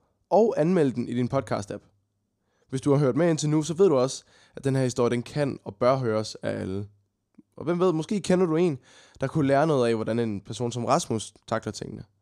og anmelde den i din podcast-app. Hvis du har hørt med indtil nu, så ved du også, at den her historie den kan og bør høres af alle. Og hvem ved, måske kender du en, der kunne lære noget af, hvordan en person som Rasmus takler tingene.